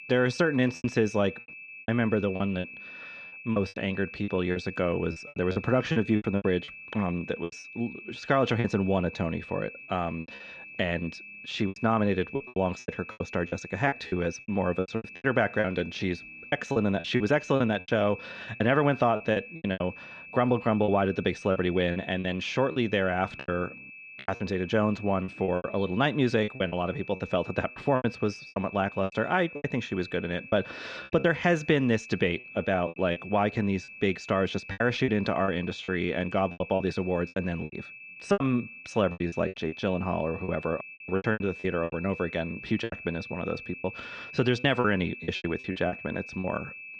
there are certain instances like I remember the one that most angered people years ago was uh, there was a production of View from the Bridge um, that was Scarlett Johansson won a Tony for it, um, and she was nominated alongside her co-star Jessica Hecht, who has more of a sort of theater background and she's excellent in that she was excellent in that show, and everyone thought that you know grumble grumble why did the big celebrity win, and then shortly thereafter. Catherine Zeta-Jones won for *A Little Night Music*, when a lot of people felt that that performance was somewhat lackluster. I, I think she was good in it, but, but there has been this debate about like why can these big stars just parachute into our industry and gobble up all these awards and then leave? Some celebrities like Jake Gyllenhaal or whoever return to the theater over and over again. Hugh Jackman is one of those people, so there's never any issue with Hugh Jackman. It's more